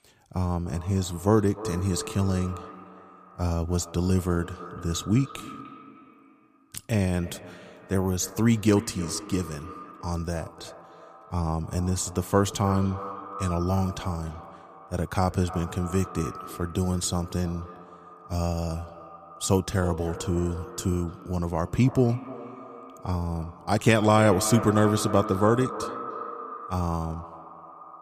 um, and his verdict and his killing uh, was delivered this week and there was three guilties given on that um, and this is the first time in a long time that a cop has been convicted for doing something uh, so terrible to to one of our people. Um, I can't lie, I was super nervous about the verdict um,